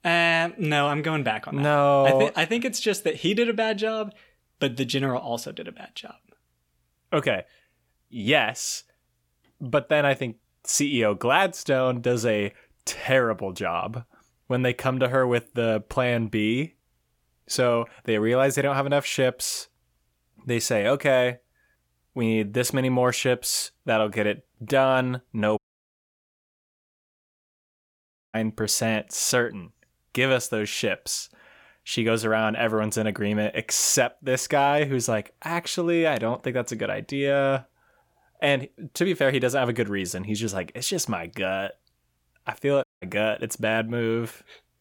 uh, no, I'm going back on that. No. I, th- I think it's just that he did a bad job, but the general also did a bad job. Okay. Yes. But then I think CEO Gladstone does a terrible job when they come to her with the plan B. So they realize they don't have enough ships. They say, okay we need this many more ships that'll get it done no 99.9% certain give us those ships she goes around everyone's in agreement except this guy who's like actually i don't think that's a good idea and to be fair he doesn't have a good reason he's just like it's just my gut i feel it my gut it's a bad move